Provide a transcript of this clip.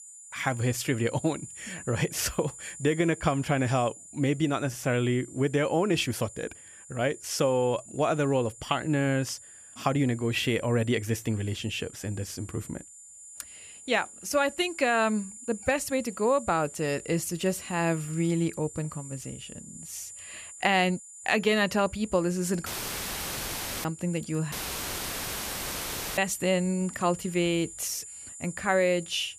have a history of their own, right? So they're going to come trying to help, maybe not necessarily, with their own issues sorted. right? So what are the role of partners? How do you negotiate already existing relationships in this improvement? Yeah, so I think um, the best way to go about it is to just have really open conversations. And again, I tell people this isn't going something that you'll have invest in, cultivate, encourage,